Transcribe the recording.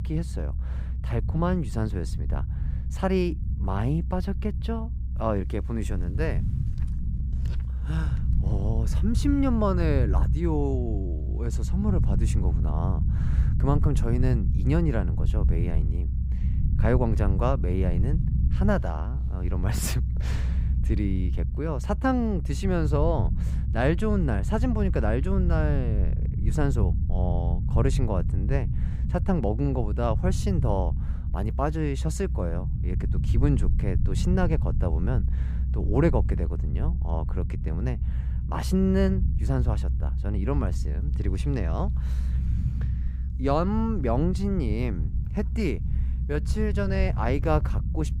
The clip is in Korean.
했어요 달콤한 유산소였습니다 살이 많이 빠졌겠죠 아, 이렇게 보내주셨는데 어~ (30년) 만에 라디오에서 선물을 받으신 거구나 그만큼 저희는 인연이라는 거죠 메이아이 님 가요광장과 메이아이는 하나다 아, 이런 말씀 드리겠고요. 사탕 드시면서 날 좋은 날, 사진 보니까 날 좋은 날 유산소, 어, 걸으신 것 같은데, 사탕 먹은 것보다 훨씬 더 많이 빠지셨을 거예요. 이렇게 또 기분 좋게 또 신나게 걷다 보면 또 오래 걷게 되거든요. 어, 그렇기 때문에 맛있는 유산소 하셨다. 저는 이런 말씀 드리고 싶네요. 연명진님 햇띠, 며칠 전에 아이가 갖고